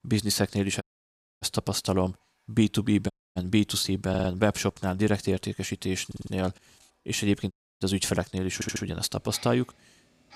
bizniszeknél is ezt tapasztalom, B2B-ben, B2C-ben, webshopnál, direkt értékesítésnél, és egyébként az ügyfeleknél is ugyanezt tapasztaljuk.